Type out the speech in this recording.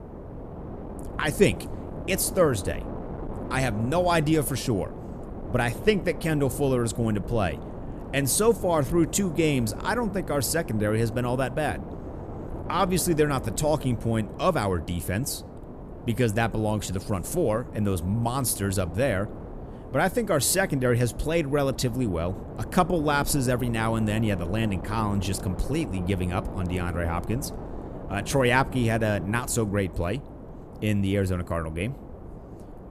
I think. It's Thursday. I have no idea for sure. But I think that Kendall Fuller is going to play. And so far, through two games, I don't think our secondary has been all that bad. Obviously, they're not the talking point of our defense because that belongs to the front four and those monsters up there. But I think our secondary has played relatively well. A couple lapses every now and then. You had the Landon Collins just completely giving up on DeAndre Hopkins. Uh, Troy Apke had a not so great play in the Arizona Cardinal game.